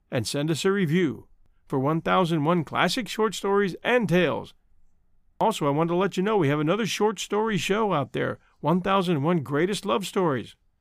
and send us a review for 1001 Classic Short Stories and Tales also i want to let you know we have another short story show out there 1001 greatest love stories